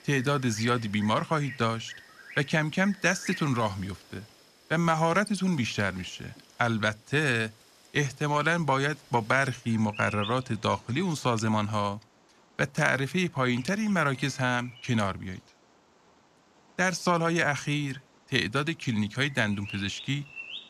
تعداد زیادی بیمار خواهید داشت و کم کم دستتون راه میفته و مهارتتون بیشتر میشه. البته احتمالاً باید با برخی مقررات داخلی اون سازمان ها و تعریفه پایینتری این مراکز هم کنار بیایید. در سالهای اخیر تعداد کلینیک های دندون پزشکی